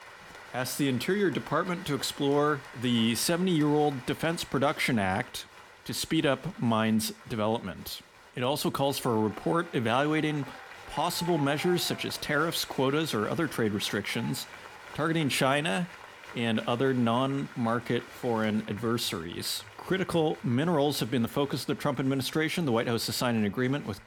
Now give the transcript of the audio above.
asked the interior department to explore the 70-year-old defense production act to speed up mines development it also calls for a report evaluating possible measures such as tariffs quotas or other trade restrictions targeting china and other non-market foreign adversaries critical minerals have been the focus of the trump administration the white house has signed an agreement with